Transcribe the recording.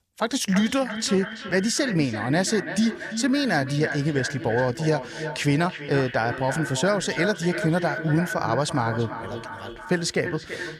faktisk lytter til, hvad de selv mener. Og når jeg de, så mener jeg, at de her ikke-vestlige borgere, de her kvinder, der er på offentlig forsørgelse, eller de her kvinder, der er uden for arbejdsmarkedet, eller generelt fællesskabet,